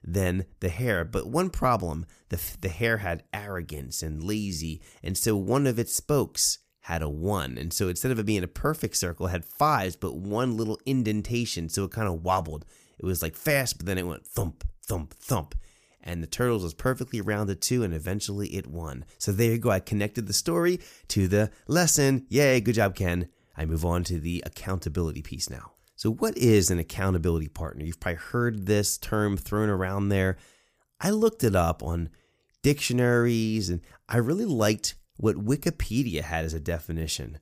than the hare. But one problem the, the hare had arrogance and lazy. And so one of its spokes had a one. And so instead of it being a perfect circle, it had fives, but one little indentation. So it kind of wobbled. It was like fast, but then it went thump, thump, thump. And the turtles was perfectly rounded too. And eventually it won. So there you go. I connected the story to the lesson. Yay. Good job, Ken. I move on to the accountability piece now. So, what is an accountability partner? You've probably heard this term thrown around there. I looked it up on dictionaries and I really liked what Wikipedia had as a definition.